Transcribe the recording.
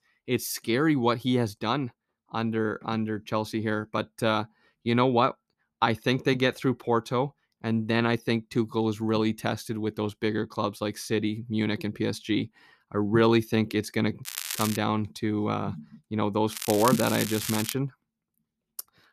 it's scary what he has done under under Chelsea here. But uh, you know what? I think they get through Porto, and then I think Tuchel is really tested with those bigger clubs like City, Munich, and PSG. I really think it's gonna come down to uh, you know those four that I just mentioned